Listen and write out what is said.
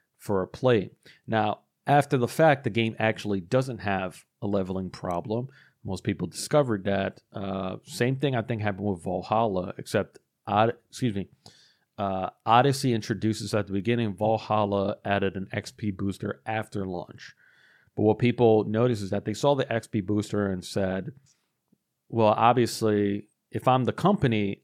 For a play now, after the fact, the game actually doesn't have a leveling problem. Most people discovered that uh, same thing. I think happened with Valhalla, except uh, excuse me, uh, Odyssey introduces at the beginning. Valhalla added an XP booster after launch, but what people notice is that they saw the XP booster and said, "Well, obviously, if I'm the company,